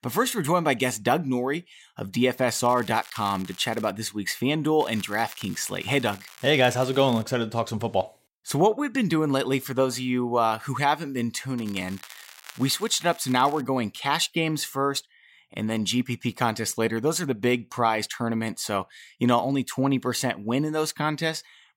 But first, we're joined by guest Doug Norrie of DFSR.com to chat about this week's FanDuel and DraftKings slate. Hey, Doug. Hey, guys, how's it going? I'm excited to talk some football. So, what we've been doing lately, for those of you uh, who haven't been tuning in, we switched it up. So now we're going cash games first and then GPP contests later. Those are the big prize tournaments. So, you know, only 20% win in those contests